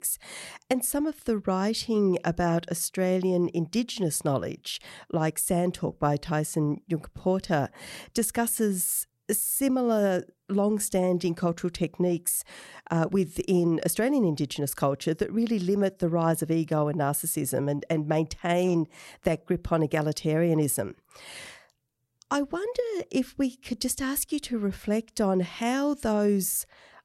and some of the writing about Australian Indigenous knowledge, like Sand Talk by Tyson Yunkaporta, discusses similar. Long standing cultural techniques uh, within Australian Indigenous culture that really limit the rise of ego and narcissism and, and maintain that grip on egalitarianism. I wonder if we could just ask you to reflect on how those